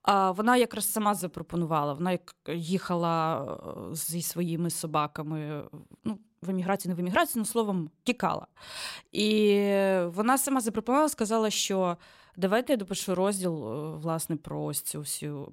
вона якраз сама запропонувала. Вона їхала зі своїми собаками. ну, в еміграцію, не в еміграцію, ну, словом тікала. І вона сама запропонувала, сказала, що давайте я допишу розділ власне, про, ось цю,